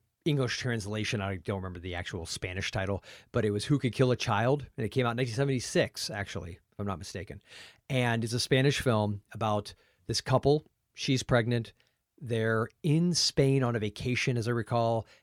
English translation, I don't remember the actual Spanish title, but it was Who Could Kill a Child. And it came out in 1976, actually, if I'm not mistaken. And it's a Spanish film about this couple. She's pregnant. They're in Spain on a vacation, as I recall.